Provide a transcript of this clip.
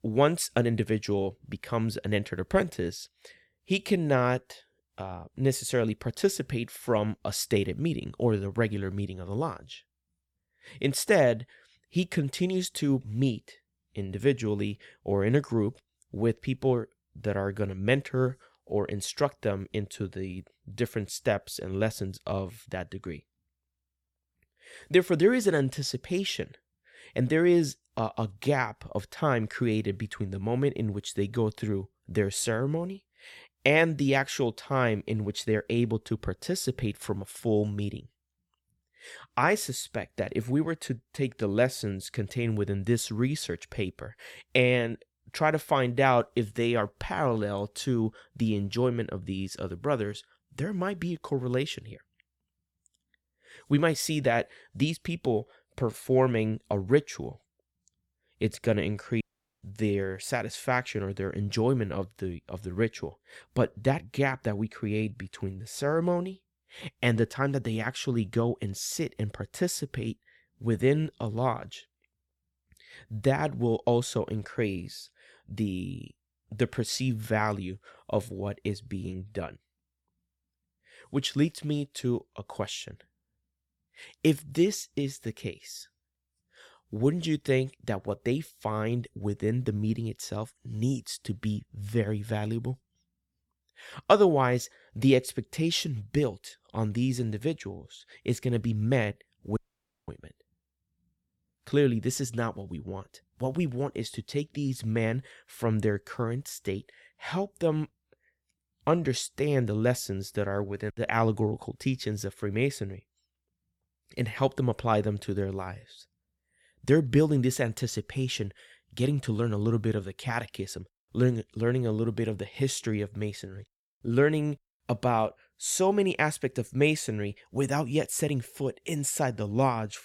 once an individual becomes an entered apprentice, he cannot. Uh, necessarily participate from a stated meeting or the regular meeting of the lodge. Instead, he continues to meet individually or in a group with people that are going to mentor or instruct them into the different steps and lessons of that degree. Therefore, there is an anticipation and there is a, a gap of time created between the moment in which they go through their ceremony. And the actual time in which they're able to participate from a full meeting. I suspect that if we were to take the lessons contained within this research paper and try to find out if they are parallel to the enjoyment of these other brothers, there might be a correlation here. We might see that these people performing a ritual it's going to increase their satisfaction or their enjoyment of the of the ritual but that gap that we create between the ceremony and the time that they actually go and sit and participate within a lodge that will also increase the, the perceived value of what is being done which leads me to a question if this is the case wouldn't you think that what they find within the meeting itself needs to be very valuable? Otherwise, the expectation built on these individuals is going to be met with disappointment. Clearly, this is not what we want. What we want is to take these men from their current state, help them understand the lessons that are within the allegorical teachings of Freemasonry, and help them apply them to their lives they're building this anticipation getting to learn a little bit of the catechism learn, learning a little bit of the history of masonry learning about so many aspects of masonry without yet setting foot inside the lodge